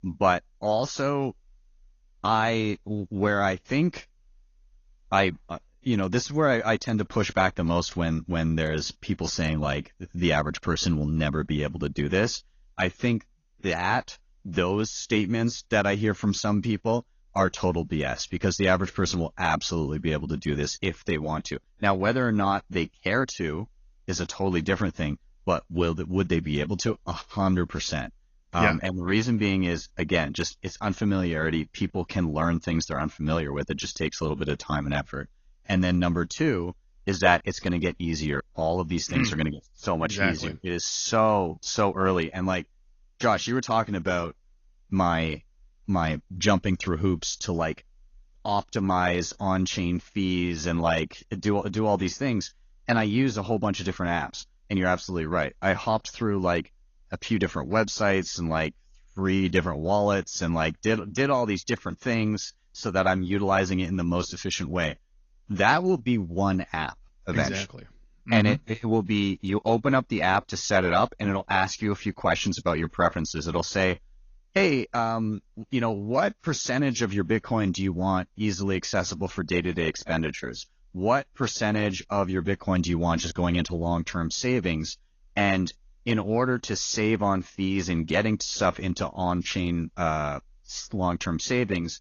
but also, I where I think, I uh, you know, this is where I, I tend to push back the most when when there's people saying like the average person will never be able to do this. I think that those statements that I hear from some people are total BS because the average person will absolutely be able to do this if they want to. Now, whether or not they care to is a totally different thing. But will would they be able to a hundred percent? And the reason being is again, just it's unfamiliarity. People can learn things they're unfamiliar with. It just takes a little bit of time and effort. And then number two is that it's going to get easier. All of these things mm. are going to get so much exactly. easier. It is so so early. And like Josh, you were talking about my my jumping through hoops to like optimize on chain fees and like do do all these things. And I use a whole bunch of different apps. And you're absolutely right. I hopped through like a few different websites and like three different wallets and like did, did all these different things so that I'm utilizing it in the most efficient way. That will be one app eventually. Exactly. Mm-hmm. And it, it will be you open up the app to set it up and it'll ask you a few questions about your preferences. It'll say, hey, um, you know, what percentage of your Bitcoin do you want easily accessible for day to day expenditures? What percentage of your Bitcoin do you want just going into long-term savings? And in order to save on fees and getting stuff into on-chain uh, long-term savings,